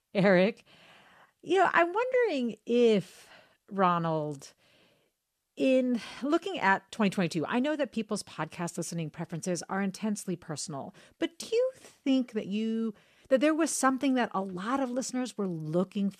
Eric. You know, I'm wondering if Ronald in looking at 2022 I know that people's podcast listening preferences are intensely personal but do you think that you that there was something that a lot of listeners were looking